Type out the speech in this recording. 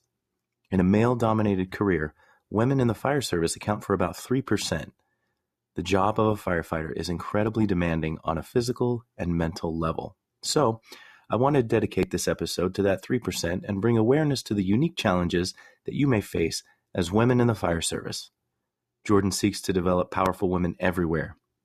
In a male dominated career, women in the fire service account for about 3%. The job of a firefighter is incredibly demanding on a physical and mental level. So, I want to dedicate this episode to that 3% and bring awareness to the unique challenges that you may face as women in the fire service. Jordan seeks to develop powerful women everywhere.